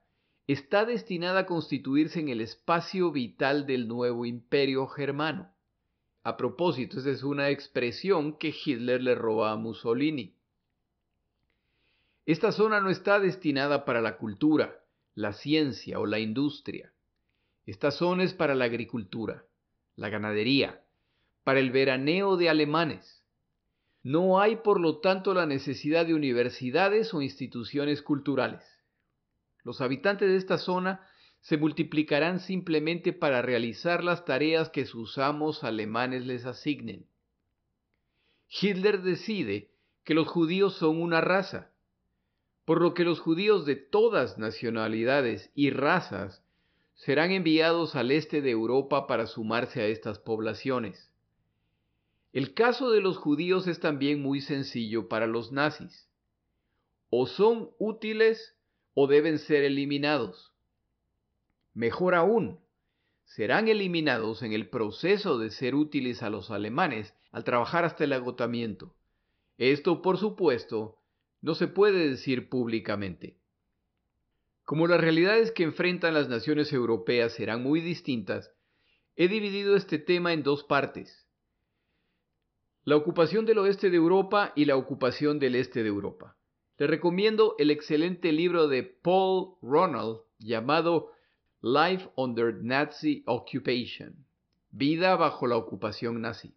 está destinada a constituirse en el espacio vital del nuevo imperio germano. A propósito, esa es una expresión que Hitler le roba a Mussolini. Esta zona no está destinada para la cultura, la ciencia o la industria. Estas zona es para la agricultura, la ganadería, para el veraneo de alemanes. No hay, por lo tanto, la necesidad de universidades o instituciones culturales. Los habitantes de esta zona se multiplicarán simplemente para realizar las tareas que sus amos alemanes les asignen. Hitler decide que los judíos son una raza, por lo que los judíos de todas nacionalidades y razas serán enviados al este de Europa para sumarse a estas poblaciones. El caso de los judíos es también muy sencillo para los nazis. O son útiles o deben ser eliminados. Mejor aún, serán eliminados en el proceso de ser útiles a los alemanes al trabajar hasta el agotamiento. Esto, por supuesto, no se puede decir públicamente. Como las realidades que enfrentan las naciones europeas serán muy distintas, he dividido este tema en dos partes. La ocupación del oeste de Europa y la ocupación del este de Europa. Le recomiendo el excelente libro de Paul Ronald llamado Life Under Nazi Occupation. Vida bajo la ocupación nazi.